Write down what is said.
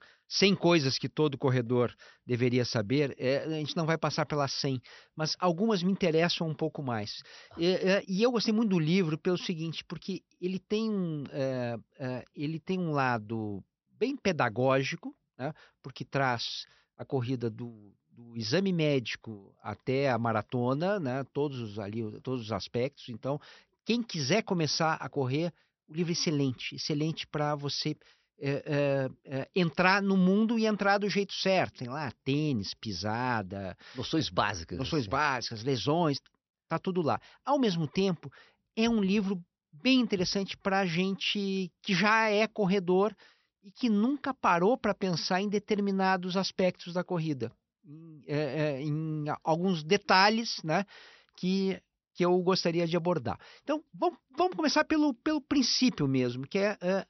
100 coisas que todo corredor deveria saber, é, a gente não vai passar pelas 100, mas algumas me interessam um pouco mais. E, é, e eu gostei muito do livro pelo seguinte: porque ele tem um, é, é, ele tem um lado bem pedagógico, né, porque traz a corrida do, do exame médico até a maratona, né, todos, os, ali, todos os aspectos, então. Quem quiser começar a correr, o livro é excelente. Excelente para você é, é, é, entrar no mundo e entrar do jeito certo. Tem lá tênis, pisada. Noções básicas. Noções assim. básicas, lesões, tá tudo lá. Ao mesmo tempo, é um livro bem interessante para a gente que já é corredor e que nunca parou para pensar em determinados aspectos da corrida. Em, é, é, em alguns detalhes né? que que eu gostaria de abordar. Então vamos, vamos começar pelo pelo princípio mesmo, que é, é